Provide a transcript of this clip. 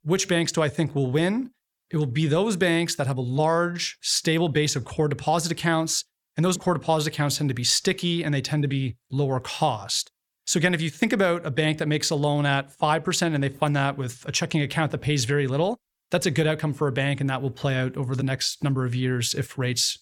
which banks do I think will win? It will be those banks that have a large, stable base of core deposit accounts and those core deposit accounts tend to be sticky and they tend to be lower cost so again if you think about a bank that makes a loan at 5% and they fund that with a checking account that pays very little that's a good outcome for a bank and that will play out over the next number of years if rates